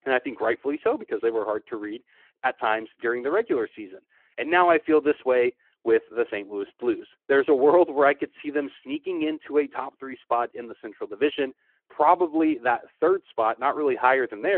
and I think rightfully so because they were hard to read at times during the regular season. And now I feel this way with the St. Louis Blues. There's a world where I could see them sneaking into a top three spot in the Central Division, probably that third spot, not really higher than